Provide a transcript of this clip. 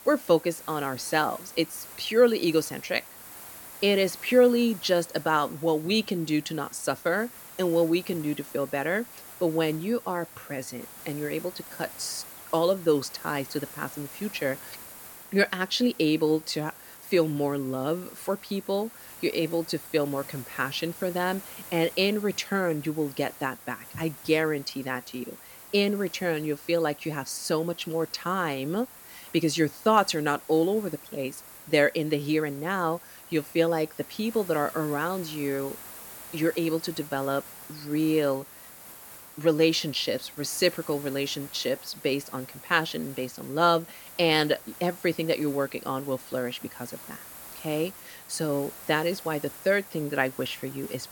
we're focused on ourselves. It's purely egocentric, it is purely just about what we can do to not suffer and what we can do to feel better. But when you are present and you're able to cut all of those ties to the past and the future, you're actually able to feel more love for people. You're able to feel more compassion for them. And in return, you will get that back. I guarantee that to you. In return, you'll feel like you have so much more time because your thoughts are not all over the place. They're in the here and now. You'll feel like the people that are around you, you're able to develop real. Relationships, reciprocal relationships based on compassion, based on love, and everything that you're working on will flourish because of that. Okay. So that is why the third thing that I wish for you is